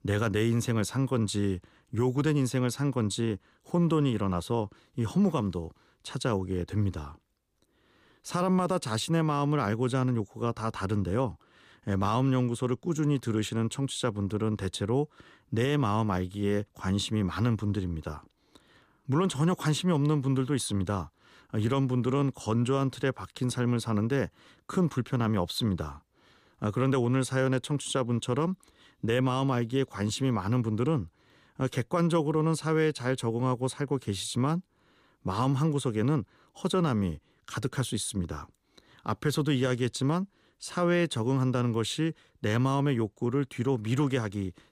내가 내 인생을 산 건지 요구된 인생을 산 건지 혼돈이 일어나서 이 허무감도 찾아오게 됩니다. 사람마다 자신의 마음을 알고자 하는 욕구가 다 다른데요. 마음 연구소를 꾸준히 들으시는 청취자분들은 대체로 내 마음 알기에 관심이 많은 분들입니다. 물론 전혀 관심이 없는 분들도 있습니다. 이런 분들은 건조한 틀에 박힌 삶을 사는데 큰 불편함이 없습니다. 그런데 오늘 사연의 청취자분처럼 내 마음 알기에 관심이 많은 분들은 객관적으로는 사회에 잘 적응하고 살고 계시지만 마음 한 구석에는 허전함이 가득할 수 있습니다. 앞에서도 이야기했지만 사회에 적응한다는 것이 내 마음의 욕구를 뒤로 미루게 하기